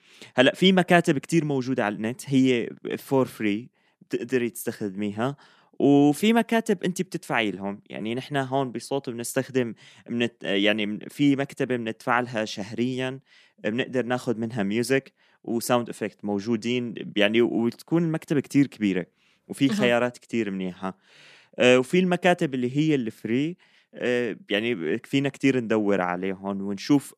هلا في مكاتب كتير موجوده على النت هي فور فري بتقدري تستخدميها وفي مكاتب انت بتدفعي لهم يعني نحن هون بصوت بنستخدم منت يعني في مكتبه بندفع لها شهريا بنقدر ناخذ منها ميوزك وساوند افكت موجودين يعني وتكون المكتبه كتير كبيره وفي خيارات أه. كتير منيحه وفي المكاتب اللي هي الفري يعني فينا كثير ندور عليهم ونشوف